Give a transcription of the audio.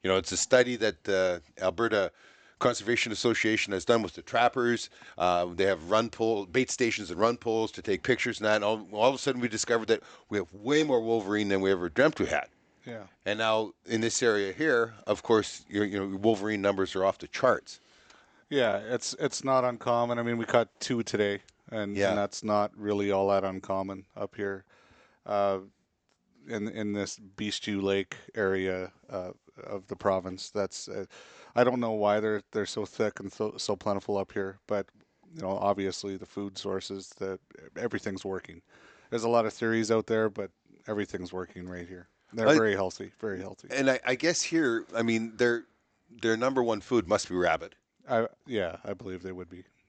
You know, it's a study that the uh, Alberta Conservation Association has done with the trappers. Uh, they have run pull bait stations and run poles to take pictures, and that, and all, all of a sudden, we discovered that we have way more wolverine than we ever dreamt we had. Yeah, and now in this area here, of course, your you know, wolverine numbers are off the charts. Yeah, it's it's not uncommon. I mean, we caught two today. And, yeah. and that's not really all that uncommon up here, uh, in in this Beistu Lake area uh, of the province. That's, uh, I don't know why they're they're so thick and so so plentiful up here, but you know, obviously the food sources the, everything's working. There's a lot of theories out there, but everything's working right here. They're I, very healthy, very healthy. And I, I guess here, I mean, their their number one food must be rabbit. I yeah, I believe they would be.